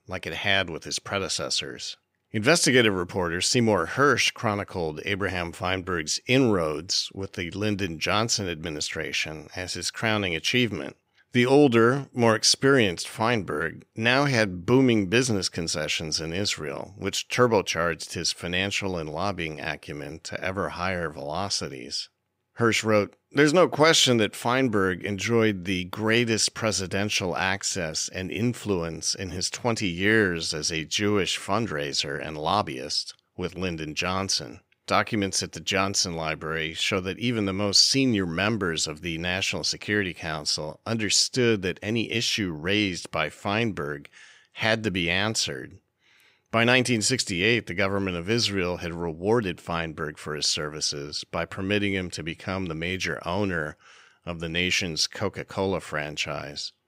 like it had with his predecessors. Investigative reporter Seymour Hirsch chronicled Abraham Feinberg's inroads with the Lyndon Johnson administration as his crowning achievement. The older, more experienced Feinberg now had booming business concessions in Israel, which turbocharged his financial and lobbying acumen to ever higher velocities. Hirsch wrote, There's no question that Feinberg enjoyed the greatest presidential access and influence in his twenty years as a Jewish fundraiser and lobbyist with Lyndon Johnson. Documents at the Johnson Library show that even the most senior members of the National Security Council understood that any issue raised by Feinberg had to be answered. By 1968, the government of Israel had rewarded Feinberg for his services by permitting him to become the major owner of the nation's Coca Cola franchise.